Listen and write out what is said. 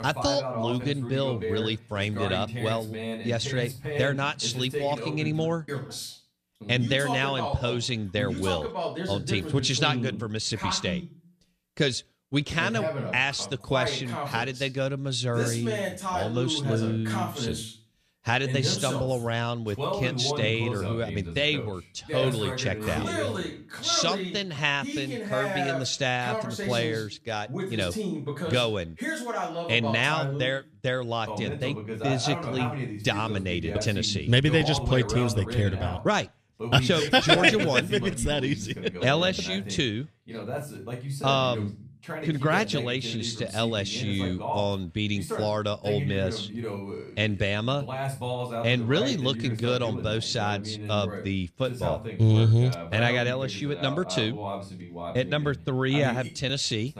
I thought Lugan Bill really framed it up well yesterday they're not sleepwalking anymore and they're now imposing their will on teams which is not good for mississippi state because we kind of asked the question how did they go to missouri and almost lose and how did they stumble around with kent state or who i mean they were totally checked out something happened kirby and the staff and the players got you know going and now they're they're locked in they physically Dominated Tennessee. Maybe they just played teams they cared about. Right. So Georgia won. Maybe it's that easy. LSU two. Um, congratulations to LSU on beating Florida, Ole Miss, and Bama, and really looking good on both sides of the football. Mm-hmm. And I got LSU at number two. At number three, I have Tennessee.